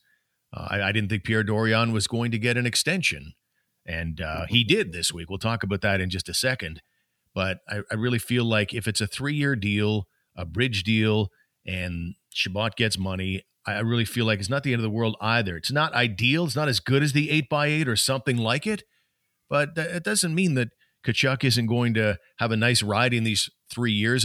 Uh, I, I didn't think Pierre Dorian was going to get an extension. And uh, he did this week. We'll talk about that in just a second. But I, I really feel like if it's a three year deal, a bridge deal, and Shabbat gets money, I really feel like it's not the end of the world either. It's not ideal. It's not as good as the eight by eight or something like it. But that, it doesn't mean that Kachuk isn't going to have a nice ride in these three years